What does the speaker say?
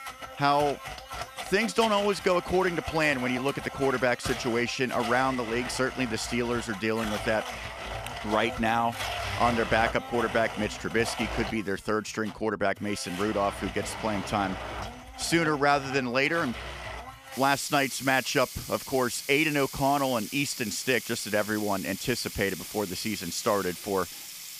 how things don't always go according to plan when you look at the quarterback situation around the league. Certainly, the Steelers are dealing with that right now on their backup quarterback Mitch Trubisky could be their third string quarterback Mason Rudolph who gets playing time sooner rather than later. And last night's matchup, of course, Aiden O'Connell and Easton Stick, just as everyone anticipated before the season started for